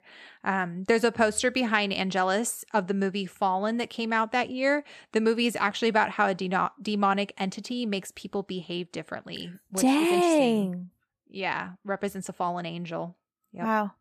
Um, there's a poster behind Angelus of the movie Fallen that came out that year. The movie is actually about how a de- demonic entity makes people behave differently, which Dang. is interesting. Yeah. Represents a fallen angel. Yep. Wow.